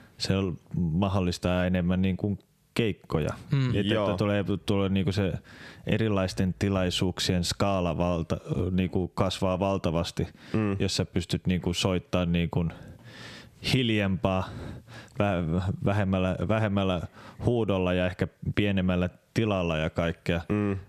se mahdollistaa enemmän niin kuin keikkoja. Mm. Että, tulee, tulee niin kuin se, erilaisten tilaisuuksien skaala valta, niin kasvaa valtavasti, mm. jos sä pystyt niin kuin, soittaa soittamaan niin hiljempaa, vähemmällä, vähemmällä, huudolla ja ehkä pienemmällä tilalla ja kaikkea. Mm.